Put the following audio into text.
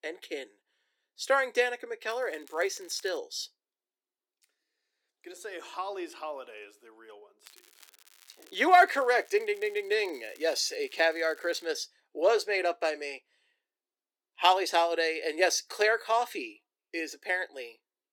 and kin. Starring Danica McKellar and Bryson Stills. I'm gonna say Holly's Holiday is the real one, Steve. You are correct. Ding, ding, ding, ding, ding. Yes, a caviar Christmas was made up by me. Holly's Holiday. And yes, Claire Coffey is apparently